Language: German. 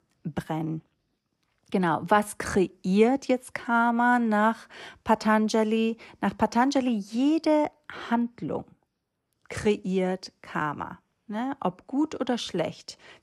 brennen. Genau. Was kreiert jetzt Karma nach Patanjali? Nach Patanjali, jede Handlung kreiert Karma. Ne? Ob gut oder schlecht.